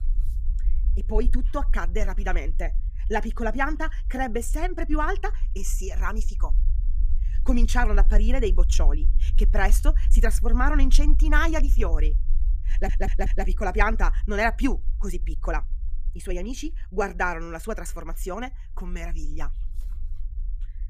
E poi tutto accadde rapidamente. La piccola pianta crebbe sempre più alta e si ramificò. Cominciarono ad apparire dei boccioli, che presto si trasformarono in centinaia di fiori. La piccola pianta non era più così piccola. I suoi amici guardarono la sua trasformazione con meraviglia.